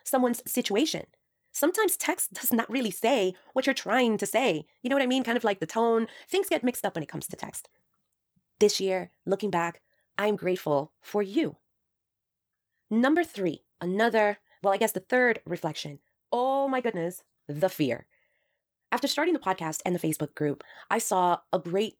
someone's situation? Sometimes text does not really say what you're trying to say. You know what I mean? Kind of like the tone. Things get mixed up when it comes to text. This year, looking back, I am grateful for you. Number three, another, well, I guess the third reflection. Oh my goodness, the fear. After starting the podcast and the Facebook group, I saw a great